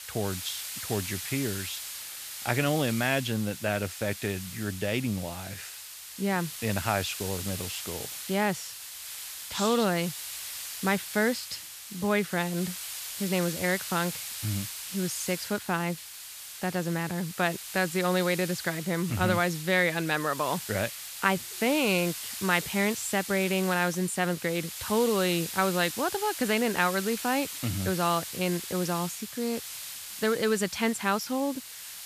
towards towards your peers i can only imagine that that affected your dating life yeah in high school or middle school yes totally my first boyfriend his name was eric funk mm-hmm. he was six foot five that doesn't matter but that's the only way to describe him mm-hmm. otherwise very unmemorable right i think my parents separating when i was in seventh grade totally i was like what the fuck because they didn't outwardly fight mm-hmm. it was all in it was all secret there it was a tense household